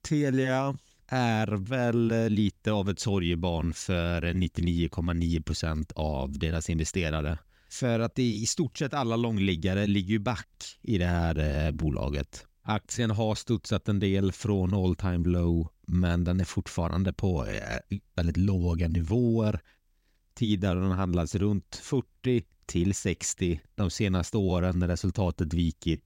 Telia är väl lite av ett sorgebarn för 99,9% av deras investerare. För att i stort sett alla långliggare ligger back i det här bolaget. Aktien har studsat en del från all time low men den är fortfarande på väldigt låga nivåer. Tidigare den handlats runt 40 till 60. De senaste åren när resultatet